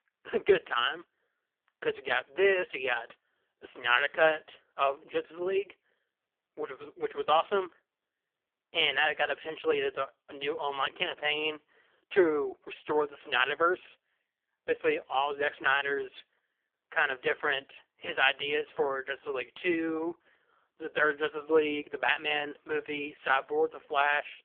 good time because we got this. We got a Snyder cut of Justice League, which was which was awesome, and I got a, potentially it's a, a new online campaign. To restore the Snyderverse, basically all Zack Snyder's kind of different his ideas for Justice League Two, the third Justice League, the Batman movie, Cyborg, the Flash,